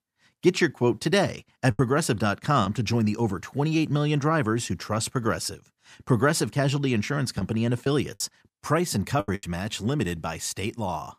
Get your quote today at progressive.com to join the over 28 million drivers who trust Progressive. Progressive Casualty Insurance Company and Affiliates. Price and coverage match limited by state law.